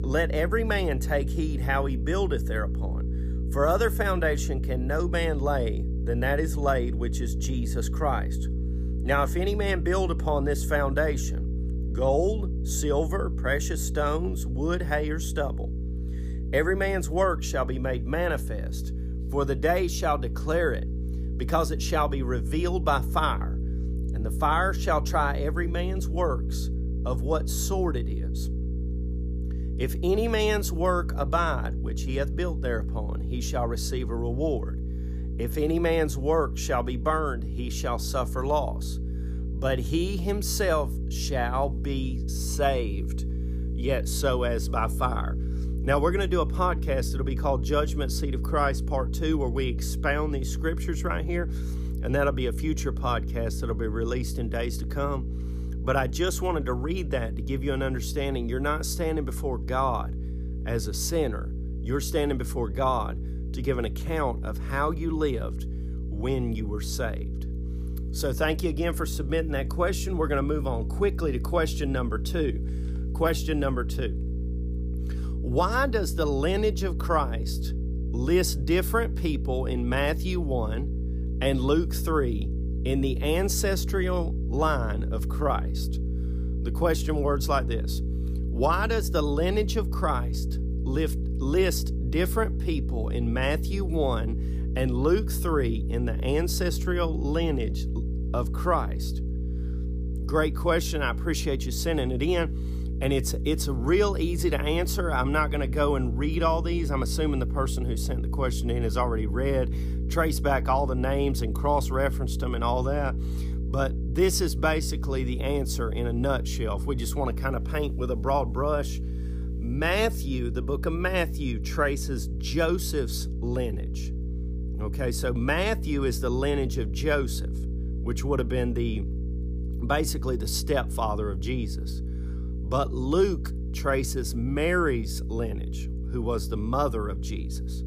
let every man take heed how he buildeth thereupon. For other foundation can no man lay than that is laid which is Jesus Christ. Now, if any man build upon this foundation, gold, silver, precious stones, wood, hay, or stubble, every man's work shall be made manifest. For the day shall declare it, because it shall be revealed by fire, and the fire shall try every man's works of what sort it is. If any man's work abide, which he hath built thereupon, he shall receive a reward. If any man's work shall be burned, he shall suffer loss. But he himself shall be saved, yet so as by fire. Now, we're going to do a podcast that'll be called Judgment Seat of Christ Part Two, where we expound these scriptures right here. And that'll be a future podcast that'll be released in days to come. But I just wanted to read that to give you an understanding. You're not standing before God as a sinner, you're standing before God to give an account of how you lived when you were saved. So thank you again for submitting that question. We're going to move on quickly to question number two. Question number two. Why does the lineage of Christ list different people in Matthew 1 and Luke 3 in the ancestral line of Christ? The question words like this Why does the lineage of Christ lift, list different people in Matthew 1 and Luke 3 in the ancestral lineage of Christ? Great question. I appreciate you sending it in. And it's it's real easy to answer. I'm not going to go and read all these. I'm assuming the person who sent the question in has already read, traced back all the names and cross referenced them and all that. But this is basically the answer in a nutshell. If we just want to kind of paint with a broad brush, Matthew, the book of Matthew traces Joseph's lineage. Okay, so Matthew is the lineage of Joseph, which would have been the, basically the stepfather of Jesus. But Luke traces Mary's lineage, who was the mother of Jesus.